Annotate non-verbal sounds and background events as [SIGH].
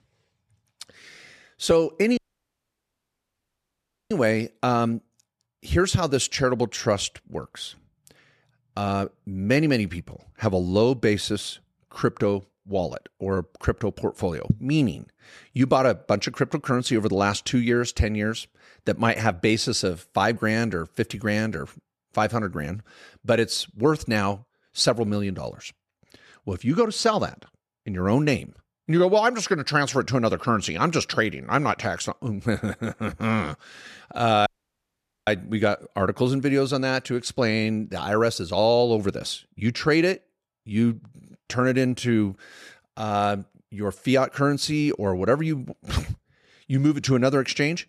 So anyway, um, here's how this charitable trust works. Uh, many, many people have a low basis crypto wallet or crypto portfolio, meaning you bought a bunch of cryptocurrency over the last two years, 10 years, that might have basis of five grand or 50 grand or 500 grand, but it's worth now several million dollars. Well, if you go to sell that in your own name, and you go, well, I'm just going to transfer it to another currency. I'm just trading. I'm not taxed. On- [LAUGHS] uh, we got articles and videos on that to explain the IRS is all over this. You trade it, you turn it into... Uh, your fiat currency or whatever you, [LAUGHS] you move it to another exchange,